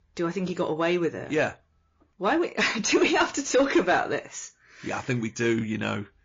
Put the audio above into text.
do i think he got away with it yeah why we do we have to talk about this? Yeah, I think we do, you know,